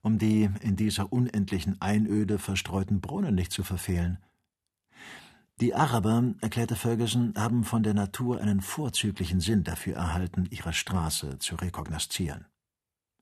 um die in dieser unendlichen Einöde verstreuten Brunnen nicht zu verfehlen. Die Araber, erklärte Ferguson, haben von der Natur einen vorzüglichen Sinn dafür erhalten, ihre Straße zu rekognoszieren.